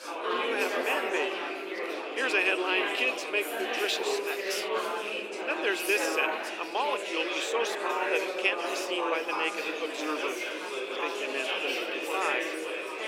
or you have man bacon. Here's a headline Kids make nutritious snacks. Then there's this sentence A molecule is so small that it can't be seen by the naked observer. I think they meant the naked eye.